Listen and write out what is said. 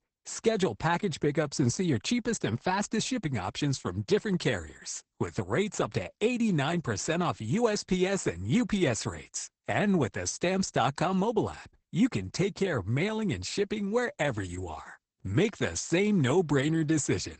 Schedule package pickups and see your cheapest and fastest shipping options from different carriers. With rates up to 89% off USPS and UPS rates. And with the Stamps.com mobile app, you can take care of mailing and shipping wherever you are. Make the same no brainer decision